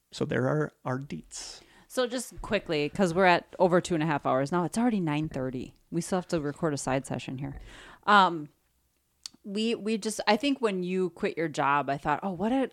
So there are our deets. So just quickly, because we're at over two and a half hours now. It's already nine thirty. We still have to record a side session here. Um we, we just i think when you quit your job i thought oh what an